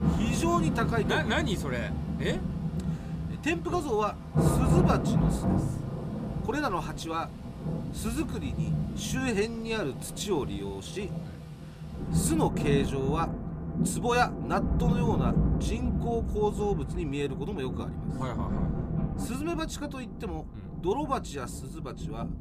非常に高いと思います。な、何それえ,え添付画像はスズバチの巣です。うん、これらの蜂は巣作りに周辺にある土を利用し、うんはい、巣の形状は壺やナットのような人工構造物に見えることもよくあります。はいはいはい、スズメバチかといっても、うん、泥鉢やスズバチは